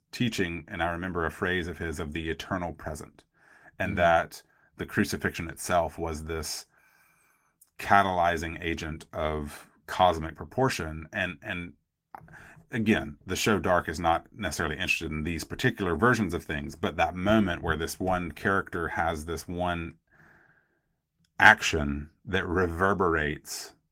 teaching, and I remember a phrase of his of the eternal present, and mm. that the crucifixion itself was this. Catalyzing agent of cosmic proportion, and and again, the show Dark is not necessarily interested in these particular versions of things, but that moment where this one character has this one action that reverberates